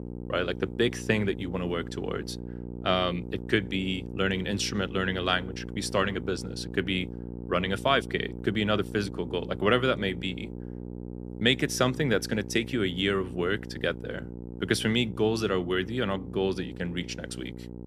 right like the big thing that you want to work towards um, it could be learning an instrument learning a language it could be starting a business it could be running a 5k it could be another physical goal like whatever that may be make it something that's going to take you a year of work to get there because for me goals that are worthy are not goals that you can reach next week